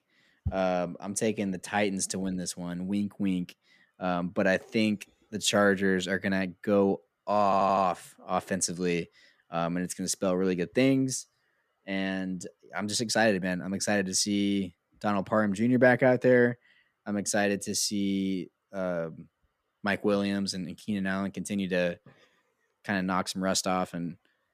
Um, I'm taking the Titans to win this one. Wink, wink. Um, but I think the Chargers are going to go off offensively. Um, and it's going to spell really good things. And I'm just excited, man. I'm excited to see Donald Parham Jr. back out there. I'm excited to see, um, Mike Williams and Keenan Allen continue to kind of knock some rust off and